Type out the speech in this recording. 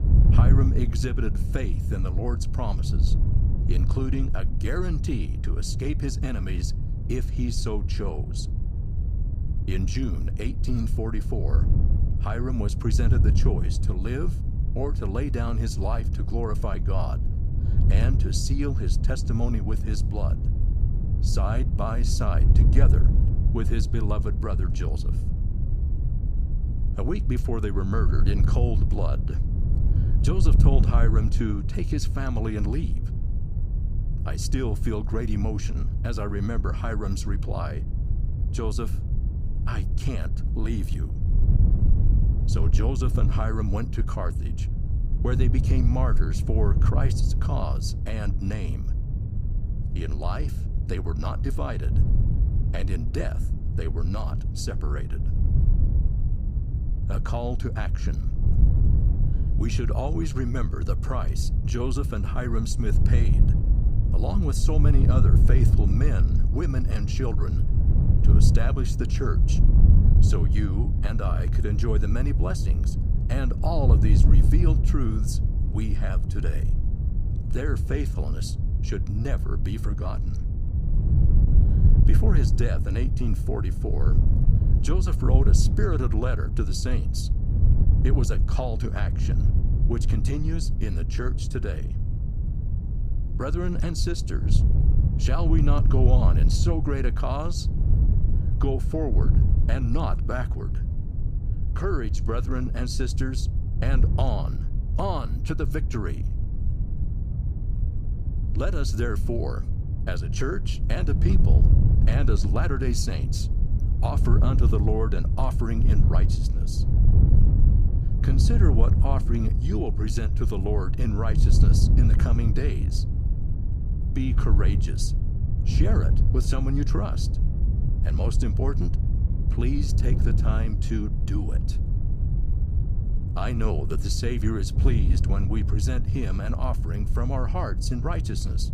Hiram exhibited faith in the Lord's promises, including a guarantee to escape his enemies if he so chose. In June 1844, Hiram was presented the choice to live or to lay down his life to glorify God and to seal his testimony with his blood, side by side together with his beloved brother Joseph. A week before they were murdered in cold blood, Joseph told Hiram to take his family and leave. I still feel great emotion as I remember Hiram's reply, Joseph. I can't leave you. So Joseph and Hiram went to Carthage, where they became martyrs for Christ's cause and name. In life they were not divided, and in death they were not separated. A Call to Action We should always remember the price Joseph and Hiram Smith paid, along with so many other faithful men, women, and children to establish the church so you and i could enjoy the many blessings and all of these revealed truths we have today their faithfulness should never be forgotten before his death in 1844 joseph wrote a spirited letter to the saints it was a call to action which continues in the church today brethren and sisters shall we not go on in so great a cause Go forward and not backward. Courage, brethren and sisters, and on, on to the victory. Let us, therefore, as a church and a people, and as Latter day Saints, offer unto the Lord an offering in righteousness. Consider what offering you will present to the Lord in righteousness in the coming days. Be courageous, share it with someone you trust. And most important, please take the time to do it. I know that the Savior is pleased when we present Him an offering from our hearts in righteousness,